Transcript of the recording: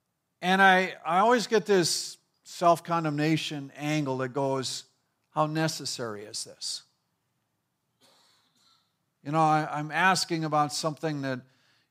And I, I always get this self condemnation angle that goes, How necessary is this? You know, I, I'm asking about something that,